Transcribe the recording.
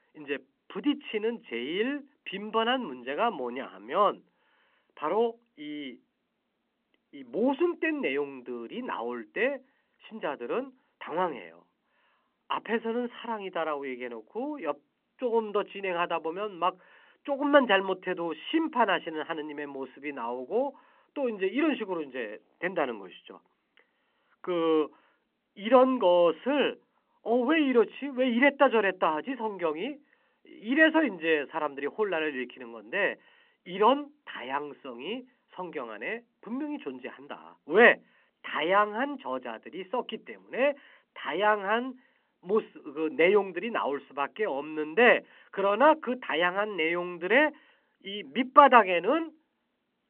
이제 부딪히는 제일 빈번한 문제가 뭐냐 하면 바로 이이 모순된 내용들이 나올 때 신자들은 당황해요. 앞에서는 사랑이다라고 얘기해 놓고 옆 조금 더 진행하다 보면 막 조금만 잘못해도 심판하시는 하느님의 모습이 나오고 또 이제 이런 식으로 이제 된다는 것이죠. 그 이런 것을 어왜 이렇지? 왜 이랬다 저랬다 하지? 성경이 이래서 이제 사람들이 혼란을 일으키는 건데 이런 다양성이 성경 안에 분명히 존재한다. 왜? 다양한 저자들이 썼기 때문에 다양한 모스 그 내용들이 나올 수밖에 없는데 그러나 그 다양한 내용들의 이 밑바닥에는